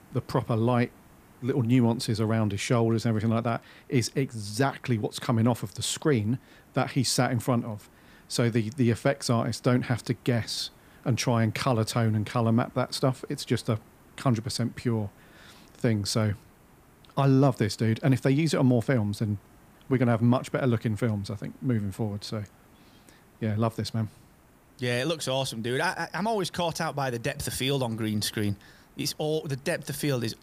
the proper light, little nuances around his shoulders and everything like that, is exactly what's coming off of the screen that he sat in front of. So the the effects artists don't have to guess and try and color tone and color map that stuff. It's just a hundred percent pure thing. So I love this dude. And if they use it on more films, then we're gonna have much better looking films. I think moving forward. So yeah, love this man yeah it looks awesome dude I, I, i'm always caught out by the depth of field on green screen it's all the depth of field is